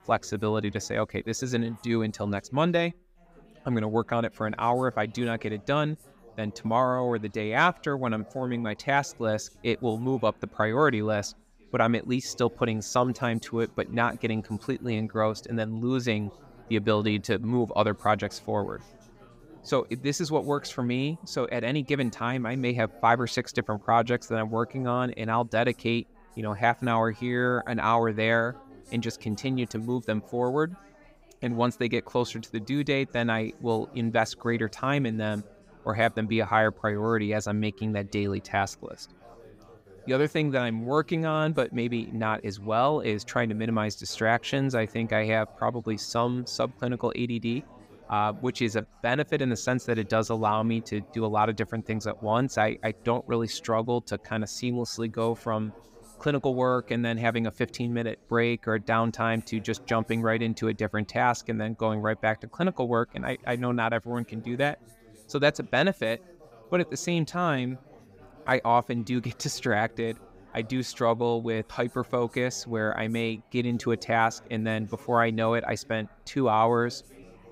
flexibility to say okay this isn't due until next monday i'm going to work on it for an hour if i do not get it done then tomorrow or the day after when i'm forming my task list it will move up the priority list but i'm at least still putting some time to it but not getting completely engrossed and then losing the ability to move other projects forward so if this is what works for me so at any given time i may have five or six different projects that i'm working on and i'll dedicate you know half an hour here an hour there and just continue to move them forward and once they get closer to the due date then i will invest greater time in them or have them be a higher priority as i'm making that daily task list the other thing that i'm working on but maybe not as well is trying to minimize distractions i think i have probably some subclinical add uh, which is a benefit in the sense that it does allow me to do a lot of different things at once i, I don't really struggle to kind of seamlessly go from clinical work and then having a 15 minute break or downtime to just jumping right into a different task and then going right back to clinical work and i, I know not everyone can do that so that's a benefit, but at the same time I often do get distracted. I do struggle with hyperfocus where I may get into a task and then before I know it I spent 2 hours